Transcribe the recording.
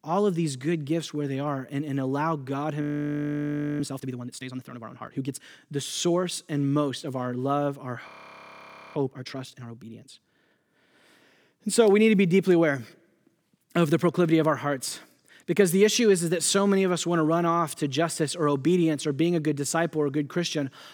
all of these good gifts where they are and, and allow god himself to be the one that stays on the throne of our own heart who gets the source and most of our love our hope our trust and our obedience and so we need to be deeply aware of the proclivity of our hearts because the issue is, is that so many of us want to run off to justice or obedience or being a good disciple or a good christian